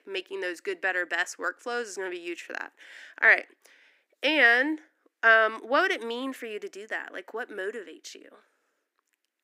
making those good, better, best workflows is going to be huge for that. All right. And um, what would it mean for you to do that? Like, what motivates you?